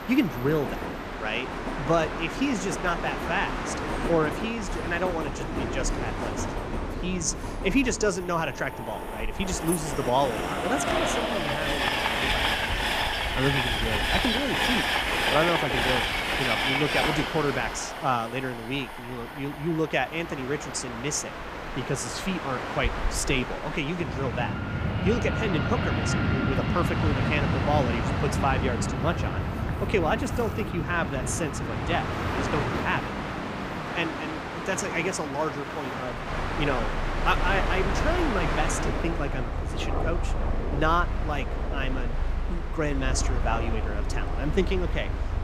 You can drill that, right? But if he's just not that fast, or if he's—and I don't want to just be just athleticism, you know—if he's—if he just doesn't know how to track the ball, right? If he just loses the ball a lot, well, that's kind of something you have or you don't. I don't know if I can teach you that. I don't know if you can drill that. I can drill your feet, but I don't know if I can drill it. You know, if you look at—we'll do quarterbacks uh, later in the week—and you look—you you look at Anthony Richardson missing because his feet aren't quite stable. Okay, you can drill that. You look at Hendon Hooker missing, who with a perfectly mechanical ball that he just puts five yards too much on. Okay, well, I just don't think you have that sense of like depth. I just don't think you have it. And and that's I guess a larger point of, you know, I, I I'm trying my best to think like I'm a position coach, not like I'm a grandmaster evaluator of talent. I'm thinking, okay,